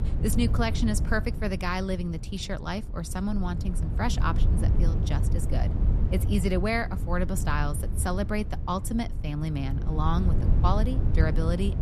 This new collection is perfect for the guy living the t-shirt life or someone wanting some fresh options that feel just as good. It's easy to wear, affordable styles that celebrate the ultimate family man, along with the quality, durability,